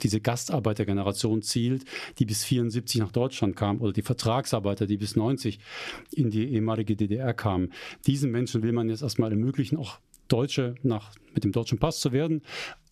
diese Gastarbeitergeneration zielt, die bis 74 nach Deutschland kam oder die Vertragsarbeiter, die bis 90 in die ehemalige DDR kamen. Diesen Menschen will man jetzt erstmal ermöglichen, auch Deutsche nach, mit dem deutschen Pass zu werden